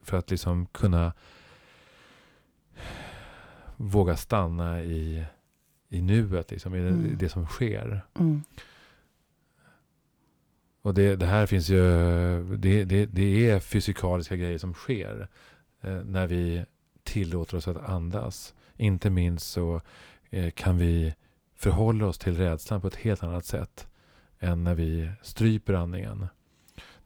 för att liksom kunna våga stanna i, i nuet, liksom, i mm. det, det som sker. Mm. Och det, det här finns ju, det, det, det är fysikaliska grejer som sker. När vi tillåter oss att andas. Inte minst så kan vi förhålla oss till rädslan på ett helt annat sätt. Än när vi stryper andningen.